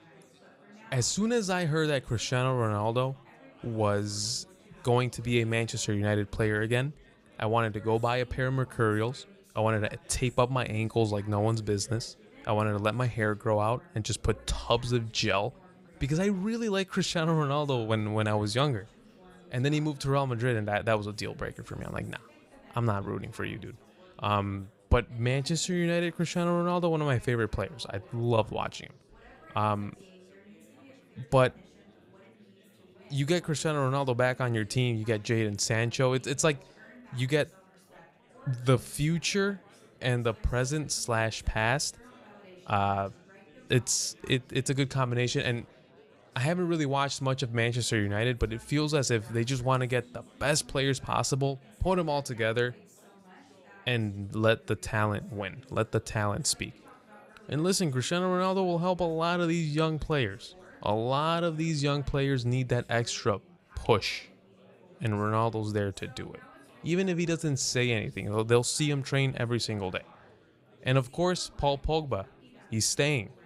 as soon as I heard that Cristiano Ronaldo was going to be a Manchester United player again, I wanted to go buy a pair of Mercurials. I wanted to tape up my ankles like no one's business. I wanted to let my hair grow out and just put tubs of gel because I really liked Cristiano Ronaldo when, when I was younger. And then he moved to Real Madrid and that, that was a deal breaker for me. I'm like, nah, I'm not rooting for you, dude. Um, but Manchester United, Cristiano Ronaldo, one of my favorite players. I love watching him. Um, but you get Cristiano Ronaldo back on your team, you get Jadon Sancho. It's it's like you get the future and the present slash past. Uh, it's it, it's a good combination. And I haven't really watched much of Manchester United, but it feels as if they just want to get the best players possible, put them all together. And let the talent win. Let the talent speak. And listen, Cristiano Ronaldo will help a lot of these young players. A lot of these young players need that extra push. And Ronaldo's there to do it. Even if he doesn't say anything, they'll, they'll see him train every single day. And of course, Paul Pogba, he's staying.